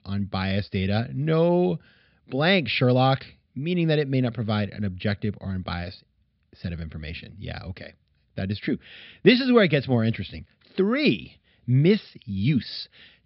on biased data. No blank Sherlock, meaning that it may not provide an objective or unbiased set of information. Yeah, okay. That is true. This is where it gets more interesting. 3, misuse.